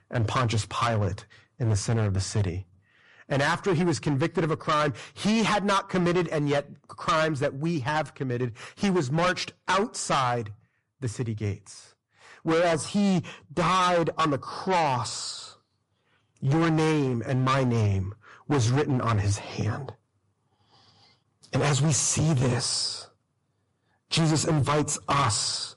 and Pontius Pilate in the center of the city. And after he was convicted of a crime he had not committed, and yet crimes that we have committed, he was marched outside the city gates. Whereas he died on the cross, your name and my name was written on his hand. And as we see this, Jesus invites us